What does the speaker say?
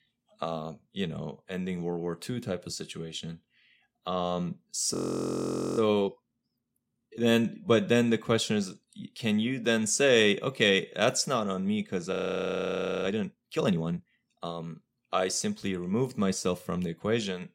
uh, you know, ending World War II type of situation. Um, so then, but then the question is, can you then say, okay, that's not on me because I didn't kill anyone? Um, I simply removed myself from the equation,